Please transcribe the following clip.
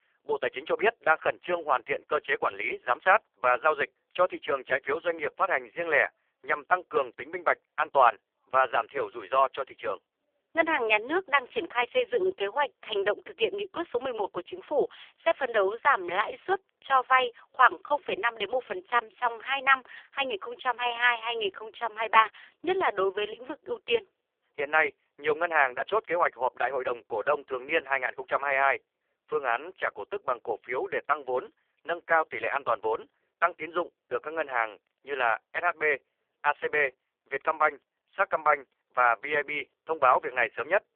Bộ Tài chính cho biết đang khẩn trương hoàn thiện cơ chế quản lý, giám sát và giao dịch cho thị trường trái phiếu doanh nghiệp phát hành riêng lẻ nhằm tăng cường tính minh bạch, an toàn và giảm thiểu rủi ro cho thị trường. Ngân hàng nhà nước đang triển khai xây dựng kế hoạch hành động thực hiện nghị quyết số 11 của chính phủ sẽ phấn đấu giảm lãi suất cho vay khoảng 0,5-1% trong 2 năm 2022-2023, nhất là đối với lĩnh vực ưu tiên. Hiện nay, nhiều ngân hàng đã chốt kế hoạch họp đại hội đồng cổ đông thường niên 2022, phương án trả cổ tức bằng cổ phiếu để tăng vốn, nâng cao tỷ lệ an toàn vốn, tăng tín dụng được các ngân hàng như là SHB, ACB, Vietcombank, Sacombank và VIB thông báo việc này sớm nhất.